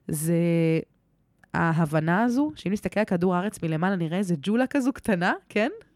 זה ההבנה הזו, שאם נסתכל על כדור הארץ מלמעלה, נראה איזה ג'ולה כזו קטנה, כן?